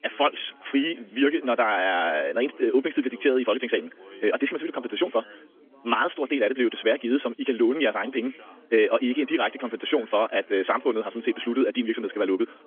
af folks frie virke, når, når ens åbningstid bliver dikteret i Folketingssalen. Og det skal man selvfølgelig have kompensation for. Meget stor del af det blev jo desværre givet, som I kan låne jeres egne penge. Og ikke en direkte kompensation for, at samfundet har sådan set besluttet, at din virksomhed skal være lukket.